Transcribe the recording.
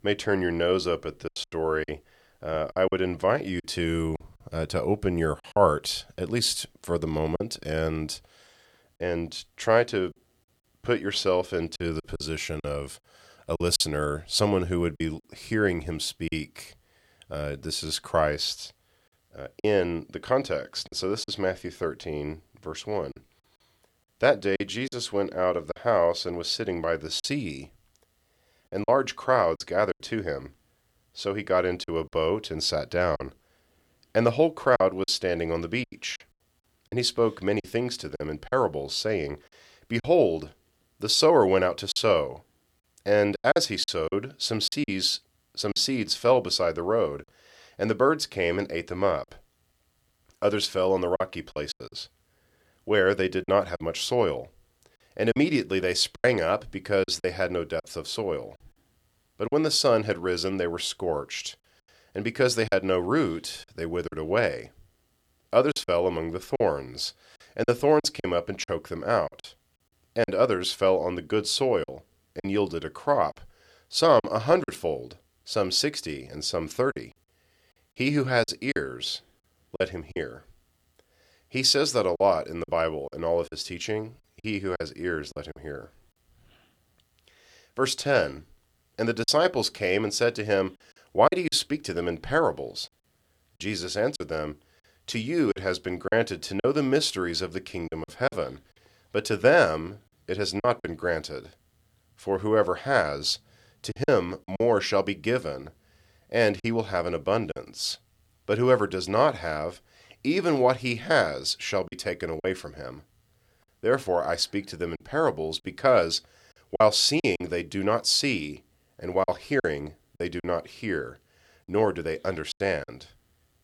may turn your nose up at this story, uh, I would invite you to, uh, to open your heart, at least for the moment, and, and try to put yourself into the position of a listener, someone who would be hearing him speak. Uh, this is Christ. Uh, in the context. And so this is Matthew 13 verse 1. That day Jesus went out of the house and was sitting by the sea. And large crowds gathered to him. So he got into a boat and sat down. And the whole crowd was standing on the beach. And he spoke many things to them in parables saying, Behold, the sower went out to sow. And as he sowed, some seeds, some seeds fell beside the road. And the birds came and ate them up. Others fell on the rocky places, where they did not have much soil. And immediately they sprang up, because they had no depth of soil. But when the sun had risen, they were scorched. And because they had no root, they withered away. Others fell among the thorns, and the thorns came up and choked them out. And others fell on the good soil, and yielded a crop, some a hundredfold, some sixty, and some thirty. He who has ears, let him hear. He says that a lot in the Bible, in all of his teaching. He who has ears, let him hear. Verse 10 And the disciples came and said to him, Why do you speak to them in parables? Jesus answered them, To you it has been granted to know the mysteries of the kingdom of heaven, but to them it has not been granted. For whoever has, to him more shall be given. And he will have an abundance. But whoever does not have, even what he has shall be taken away from him. Therefore, I speak to them in parables because while seeing, they do not see, and while hearing, they do not hear, nor do they understand.